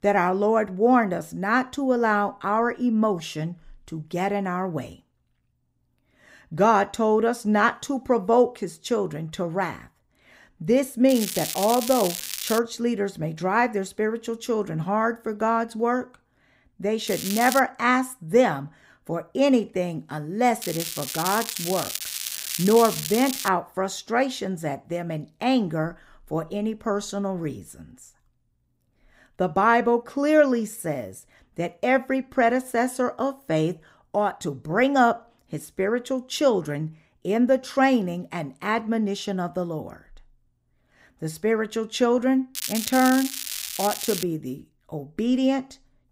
that our Lord warned us not to allow our emotion to get in our way. God told us not to provoke his children to wrath. This means that although church leaders may drive their spiritual children hard for God's work, they should never ask them for anything unless it is for God's work, nor vent out frustrations at them in anger for any personal reasons the bible clearly says that every predecessor of faith ought to bring up his spiritual children in the training and admonition of the lord the spiritual children in turn ought to be the obedient